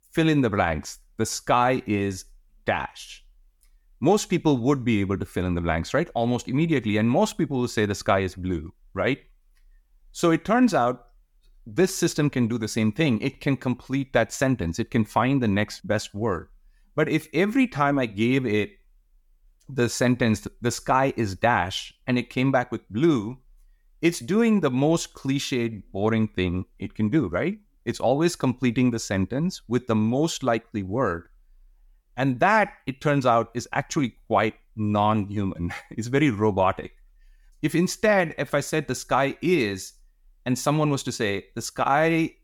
fill in the blanks the sky is dash most people would be able to fill in the blanks right almost immediately and most people will say the sky is blue right so it turns out this system can do the same thing it can complete that sentence it can find the next best word but if every time I gave it the sentence, the sky is dash, and it came back with blue, it's doing the most cliched, boring thing it can do, right? It's always completing the sentence with the most likely word. And that, it turns out, is actually quite non human. it's very robotic. If instead, if I said the sky is, and someone was to say, the sky